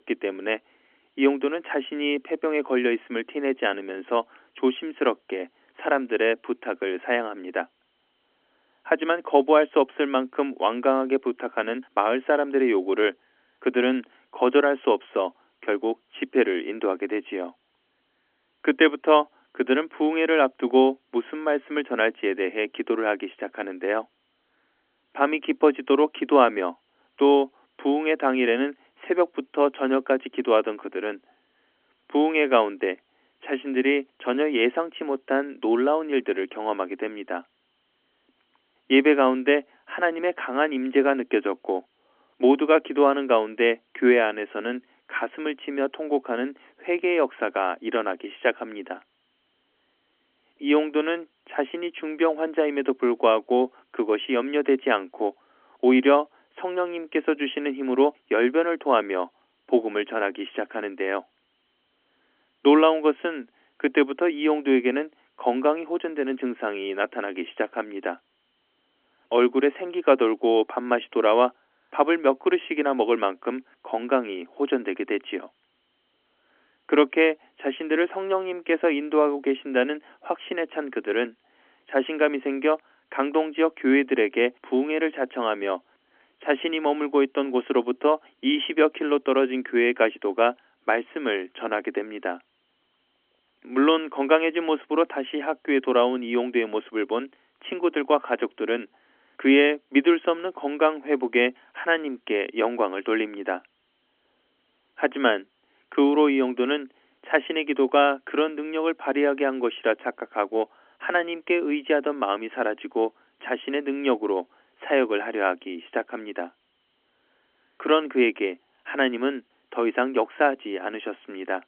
때문에 이용도는 자신이 폐병에 걸려있음을 티내지 않으면서 조심스럽게 사람들의 부탁을 사양합니다 하지만 거부할 수 없을 만큼 완강하게 부탁하는 마을 사람들의 요구를 그들은 거절할 수 없어 결국 집회를 인도하게 되지요. 그때부터 그들은 부흥회를 앞두고 무슨 말씀을 전할지에 대해 기도를 하기 시작하는데요. 밤이 깊어지도록 기도하며 또 부흥회 당일에는 새벽부터 저녁까지 기도하던 그들은 부흥회 가운데 자신들이 전혀 예상치 못한 놀라운 일들을 경험하게 됩니다. 예배 가운데 하나님의 강한 임재가 느껴졌고 모두가 기도하는 가운데 교회 안에서는 가슴을 치며 통곡하는 회개의 역사가 일어나기 시작합니다. 이용도는 자신이 중병 환자임에도 불구하고 그것이 염려되지 않고 오히려 성령님께서 주시는 힘으로 열변을 토하며 복음을 전하기 시작하는데요. 놀라운 것은 그때부터 이용도에게는 건강이 호전되는 증상이 나타나기 시작합니다. 얼굴에 생기가 돌고 밥맛이 돌아와 밥을 몇 그릇씩이나 먹을 만큼 건강이 호전되게 됐지요. 그렇게 자신들을 성령님께서 인도하고 계신다는 확신에 찬 그들은 자신감이 생겨 강동 지역 교회들에게 부흥회를 자청하며 자신이 머물고 있던 곳으로부터 20여 킬로 떨어진 교회까지도가 말씀을 전하게 됩니다. 물론 건강해진 모습으로 다시 학교에 돌아온 이용도의 모습을 본 친구들과 가족들은. 그의 믿을 수 없는 건강 회복에 하나님께 영광을 돌립니다. 하지만 그후로 이용도는 자신의 기도가 그런 능력을 발휘하게 한 것이라 착각하고 하나님께 의지하던 마음이 사라지고 자신의 능력으로 사역을 하려 하기 시작합니다. 그런 그에게 하나님은 더 이상 역사하지 않으셨습니다.